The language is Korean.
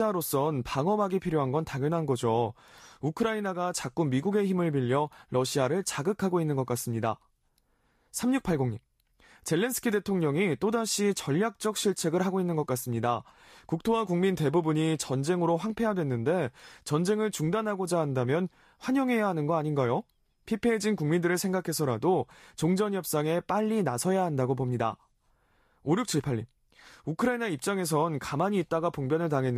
방어막이 필요한 건 당연한 거죠. 우크라이나가 자꾸 미국의 힘을 빌려 러시아를 자극하고 있는 것 같습니다. 3680님, 젤렌스키 대통령이 또 다시 전략적 실책을 하고 있는 것 같습니다. 국토와 국민 대부분이 전쟁으로 황폐화됐는데 전쟁을 중단하고자 한다면 환영해야 하는 거 아닌가요? 피폐해진 국민들을 생각해서라도 종전협상에 빨리 나서야 한다고 봅니다. 5 6 7 8님 우크라이나 입장에선 가만히 있다가 봉변을